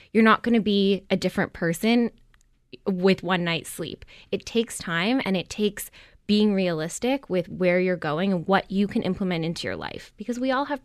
you're not going to be a different person with one night's sleep, it takes time and it takes being realistic with where you're going and what you can implement into your life. Because we all have